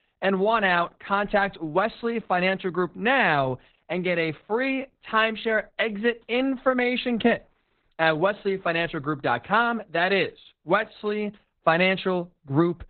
and want out, contact Wesley Financial Group now and get a free timeshare exit information kit at wesleyfinancialgroup.com. That is